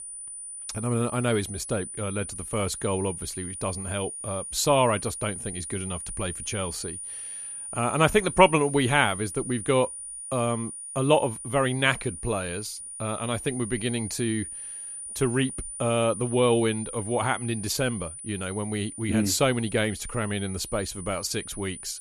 And I, mean, I know his mistake uh, led to the first goal, obviously, which doesn't help. Psar uh, I just don't think he's good enough to play for Chelsea. Uh, and I think the problem that we have is that we've got. Um, a lot of very knackered players uh, and i think we're beginning to to reap uh, the whirlwind of what happened in december you know when we we mm. had so many games to cram in in the space of about 6 weeks